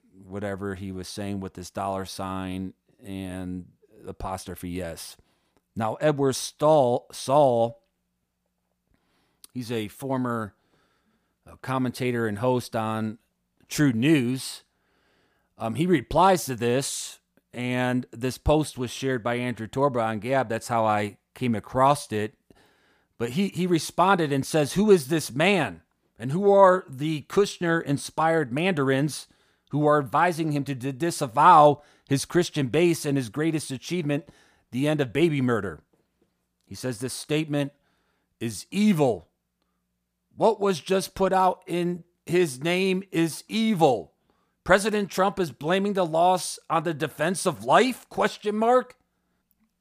whatever he was saying with this dollar sign and apostrophe, yes. Now Edward Stahl Saul. He's a former commentator and host on True News. Um, he replies to this, and this post was shared by Andrew Torba on and Gab. That's how I came across it. But he, he responded and says, Who is this man? And who are the Kushner inspired Mandarins who are advising him to disavow his Christian base and his greatest achievement, the end of baby murder? He says, This statement is evil. What was just put out in his name is evil. President Trump is blaming the loss on the defense of life, question mark.